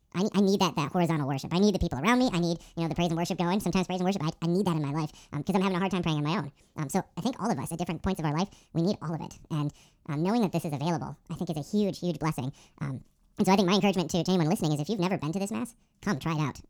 I need I need that that horizontal worship I need the people around me I need you know the praise and worship going sometimes praise and worship I, I need that in my life because um, I'm having a hard time praying on my own um, so i think all of us at different points of our life we need all of it and um, knowing that this is available i think is a huge huge blessing um, and so i think my encouragement to, to anyone listening is if you've never been to this mass come try it out